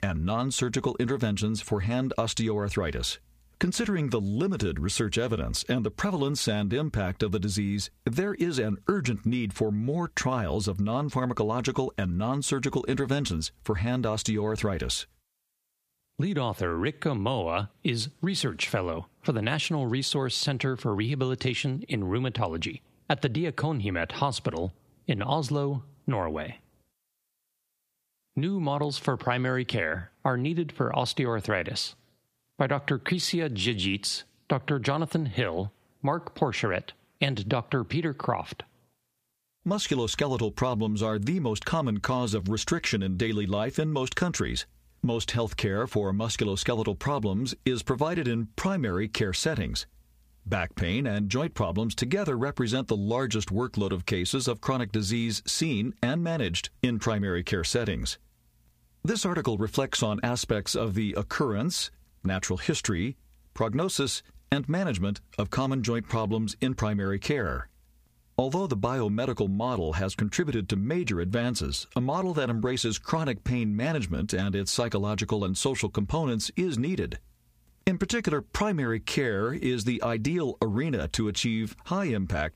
and non surgical interventions for hand osteoarthritis. Considering the limited research evidence and the prevalence and impact of the disease, there is an urgent need for more trials of non-pharmacological and non-surgical interventions for hand osteoarthritis. Lead author Ricka Moa is research fellow for the National Resource Center for Rehabilitation in Rheumatology at the Diakonhimet Hospital in Oslo, Norway. New models for primary care are needed for osteoarthritis. By Dr. Krisia Jijits, Dr. Jonathan Hill, Mark Porcheret, and Dr. Peter Croft. Musculoskeletal problems are the most common cause of restriction in daily life in most countries. Most health care for musculoskeletal problems is provided in primary care settings. Back pain and joint problems together represent the largest workload of cases of chronic disease seen and managed in primary care settings. This article reflects on aspects of the occurrence. Natural history, prognosis, and management of common joint problems in primary care. Although the biomedical model has contributed to major advances, a model that embraces chronic pain management and its psychological and social components is needed. In particular, primary care is the ideal arena to achieve high